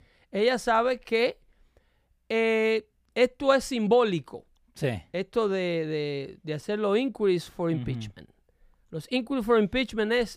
ella sabe que eh, esto es simbólico sí. esto de de, de hacer los inquiries for mm-hmm. impeachment los for impeachment es